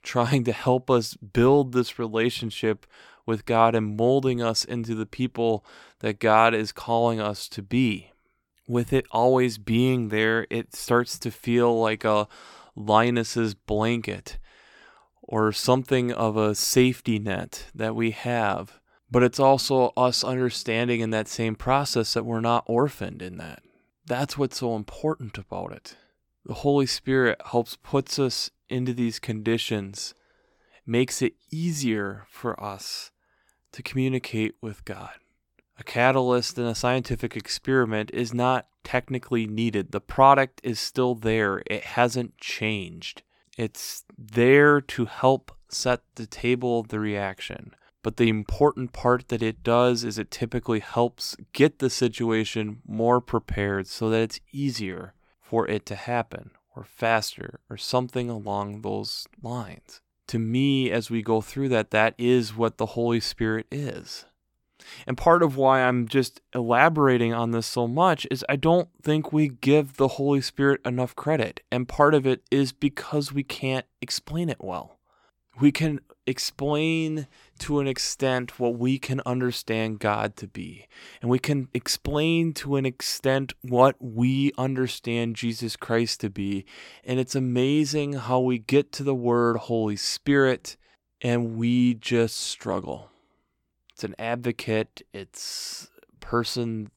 trying to help us build this relationship with God and molding us into the people that God is calling us to be. With it always being there, it starts to feel like a Linus's blanket or something of a safety net that we have but it's also us understanding in that same process that we're not orphaned in that that's what's so important about it the holy spirit helps puts us into these conditions makes it easier for us to communicate with god a catalyst in a scientific experiment is not technically needed the product is still there it hasn't changed it's there to help set the table of the reaction but the important part that it does is it typically helps get the situation more prepared so that it's easier for it to happen or faster or something along those lines to me as we go through that that is what the holy spirit is and part of why I'm just elaborating on this so much is I don't think we give the Holy Spirit enough credit. And part of it is because we can't explain it well. We can explain to an extent what we can understand God to be, and we can explain to an extent what we understand Jesus Christ to be. And it's amazing how we get to the word Holy Spirit and we just struggle an advocate, it's person